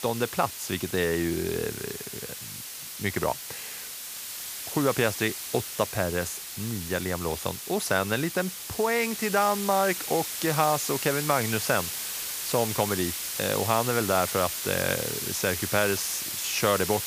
plats, vilket är ju mycket bra. Sjua Piastri, åtta Perres, nia Liam Låson. Och sen en liten poäng till Danmark och Haas och Kevin Magnussen som kommer dit. Och han är väl där för att eh, Sergio Perres körde